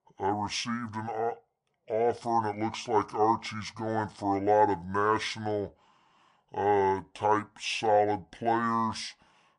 uh, received an o- offer and it looks like archie's going for a lot of national uh, type solid players